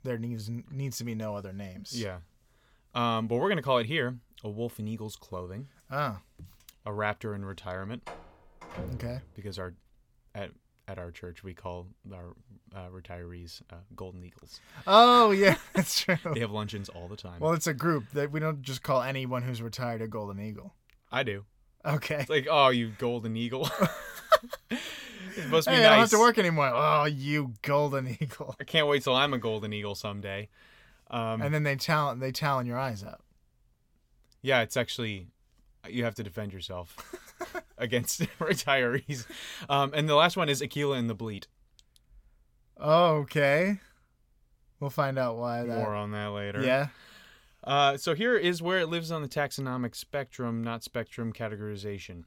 There needs needs to be no other names. Yeah, um, but we're gonna call it here a Wolf and Eagle's Clothing. Ah, oh. a Raptor in Retirement. Okay. Because our at at our church we call our uh, retirees uh, Golden Eagles. Oh yeah, that's true. they have luncheons all the time. Well, it's a group that we don't just call anyone who's retired a Golden Eagle. I do. Okay. It's Like oh, you Golden Eagle. Must be hey, nice. I don't have to work anymore. Oh, you golden eagle. I can't wait till I'm a golden eagle someday. Um, and then they tally, they talon your eyes up. Yeah, it's actually. You have to defend yourself against retirees. Um, and the last one is Aquila and the Bleat. Oh, okay. We'll find out why that. More on that later. Yeah. Uh, so here is where it lives on the taxonomic spectrum, not spectrum categorization.